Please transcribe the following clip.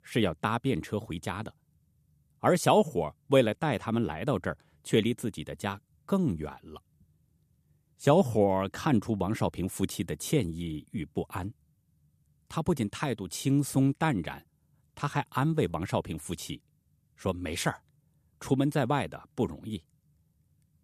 是要搭便车回家的，而小伙为了带他们来到这儿，却离自己的家更远了。小伙看出王少平夫妻的歉意与不安，他不仅态度轻松淡然，他还安慰王少平夫妻，说：“没事儿，出门在外的不容易。